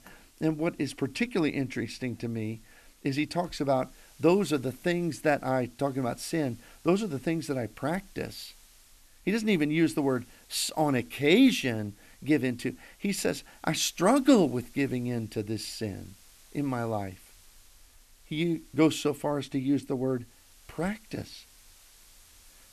And what is particularly interesting to me is he talks about those are the things that I, talking about sin, those are the things that I practice. He doesn't even use the word S- on occasion, give into. He says, I struggle with giving into this sin. In my life, he goes so far as to use the word practice.